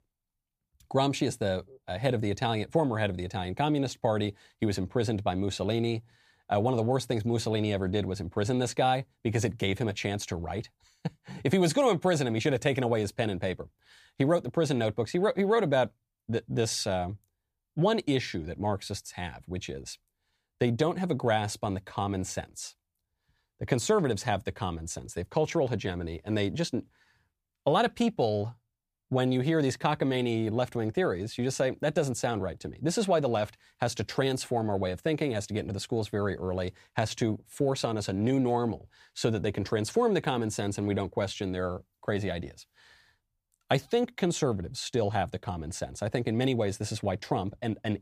Gramsci is the uh, head of the Italian, former head of the Italian Communist Party. He was imprisoned by Mussolini. Uh, one of the worst things Mussolini ever did was imprison this guy because it gave him a chance to write. if he was going to imprison him, he should have taken away his pen and paper. He wrote the prison notebooks. He wrote. He wrote about th- this uh, one issue that Marxists have, which is they don't have a grasp on the common sense. The conservatives have the common sense. They have cultural hegemony, and they just a lot of people. When you hear these cockamamie left-wing theories, you just say, that doesn't sound right to me. This is why the left has to transform our way of thinking, has to get into the schools very early, has to force on us a new normal so that they can transform the common sense and we don't question their crazy ideas. I think conservatives still have the common sense. I think in many ways this is why Trump, an, an